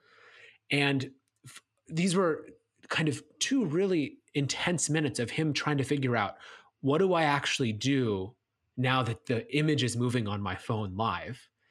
and f- these were kind of two really intense minutes of him trying to figure out what do I actually do now that the image is moving on my phone live?